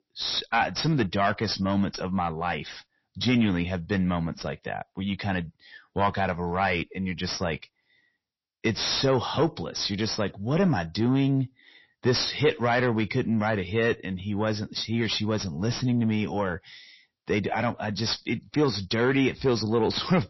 some of the darkest moments of my life genuinely have been moments like that, where you kind of walk out of a right and you're just like, It's so hopeless. You're just like, what am I doing? This hit writer, we couldn't write a hit and he wasn't, he or she wasn't listening to me. Or they, I don't, I just, it feels dirty. It feels a little sort of